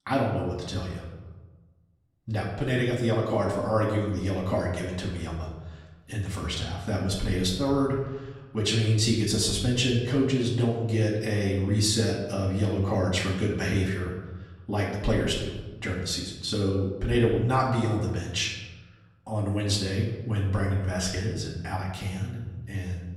I don't know what to tell you. Now, Pineda got the yellow card for arguing the yellow card given to Miyamba in the first half. That was Pineda's third, which means he gets a suspension. Coaches don't get a reset of yellow cards for good behavior like the players do during the season. So Pineda will not be on the bench on Wednesday when Brandon Vasquez and Alec Kahn and, and